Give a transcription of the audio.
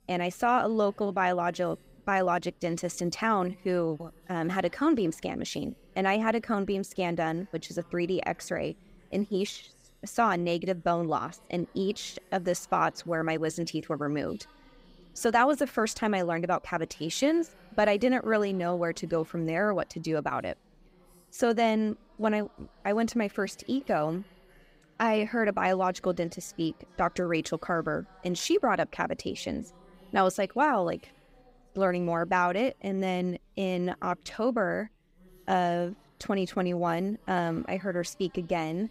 and I saw a local biological biologic dentist in town who um, had a cone beam scan machine and I had a cone beam scan done which is a 3d x-ray And he sh- Saw a negative bone loss in each of the spots where my wisdom teeth were removed. So that was the first time I learned about cavitations, but I didn't really know where to go from there or what to do about it. So then when I, I went to my first eco, I heard a biological dentist speak, Dr. Rachel Carver, and she brought up cavitations. And I was like, wow, like learning more about it. And then in October of 2021, um, I heard her speak again.